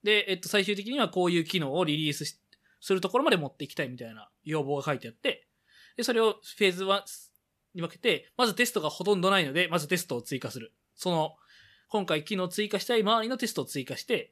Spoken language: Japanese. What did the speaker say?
で、えっと、最終的にはこういう機能をリリースするところまで持っていきたいみたいな要望が書いてあって、で、それをフェーズンに分けて、まずテストがほとんどないので、まずテストを追加する。その、今回機能追加したい周りのテストを追加して